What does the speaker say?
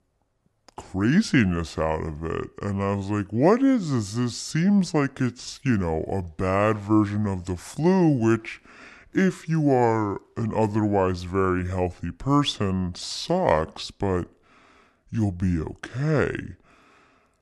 craziness out of it. And I was like, what is this? This seems like it's, you know, a bad version of the flu, which, if you are an otherwise very healthy person, sucks, but you'll be okay.